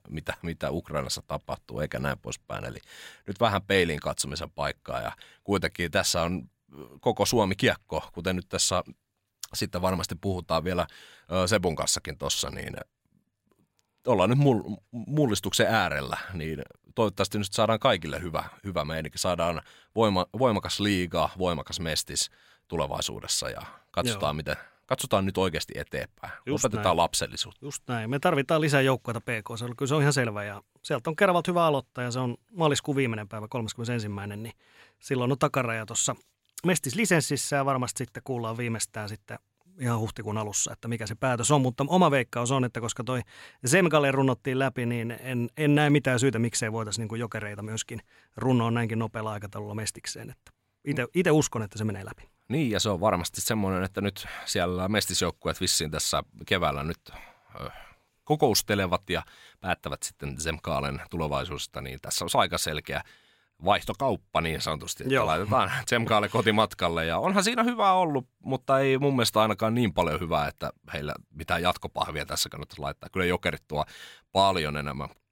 mitä, mitä Ukrainassa tapahtuu, eikä näin poispäin. Eli nyt vähän peilin katsomisen paikkaa ja kuitenkin tässä on koko Suomi kiekko, kuten nyt tässä sitten varmasti puhutaan vielä Sebun kanssakin tuossa, niin ollaan nyt mul, mullistuksen äärellä, niin toivottavasti nyt saadaan kaikille hyvä, hyvä meininki. Saadaan voima, voimakas liiga, voimakas mestis tulevaisuudessa ja katsotaan, Joo. miten, katsotaan nyt oikeasti eteenpäin. Just Lopetetaan näin. lapsellisuutta. Just näin. Me tarvitaan lisää joukkoja pk se kyllä se on ihan selvä. sieltä on kerrallaan hyvä aloittaa ja se on maaliskuun viimeinen päivä, 31. Niin silloin on takaraja tuossa mestis ja varmasti sitten kuullaan viimeistään sitten ihan huhtikuun alussa, että mikä se päätös on. Mutta oma veikkaus on, että koska toi Zemgalle runnottiin läpi, niin en, en, näe mitään syytä, miksei voitaisiin niin kuin jokereita myöskin runnoa näinkin nopealla aikataululla mestikseen. Itse uskon, että se menee läpi. Niin ja se on varmasti semmoinen, että nyt siellä mestisjoukkueet vissiin tässä keväällä nyt kokoustelevat ja päättävät sitten Zemkaalen tulevaisuudesta, niin tässä on aika selkeä vaihtokauppa niin sanotusti, että Joo. laitetaan Tsemkaalle kotimatkalle ja onhan siinä hyvää ollut, mutta ei mun mielestä ainakaan niin paljon hyvää, että heillä mitään jatkopahvia tässä kannattaa laittaa. Kyllä jokerit tuo paljon enemmän